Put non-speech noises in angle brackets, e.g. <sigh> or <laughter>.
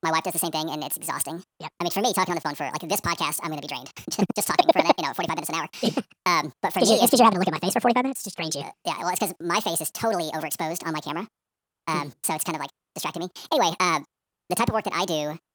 my wife does the same thing, and it's exhausting. Yep. I mean, for me, talking on the phone for like this podcast, I'm going to be drained <laughs> just, just talking for an, <laughs> you know 45 minutes an hour. Um, but for it's cause me, it's because you're having to look at my face for 45 minutes, it just drains you. Uh, yeah. Well, it's because my face is totally overexposed on my camera. Um, hmm. so it's kind of like distracting me. Anyway, uh, the type of work that I do